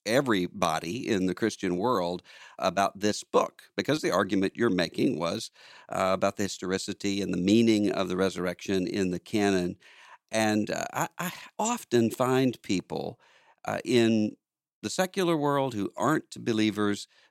everybody in the Christian world about this book because the argument you're making was uh, about the historicity and the meaning of the resurrection in the canon, and uh, I, I often find people uh, in the secular world, who aren't believers,